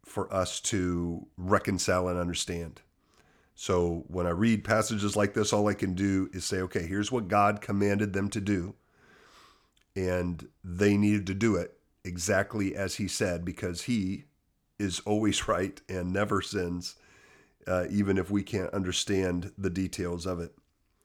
for us to reconcile and understand. So, when I read passages like this, all I can do is say, okay, here's what God commanded them to do. And they needed to do it exactly as he said, because he is always right and never sins, uh, even if we can't understand the details of it.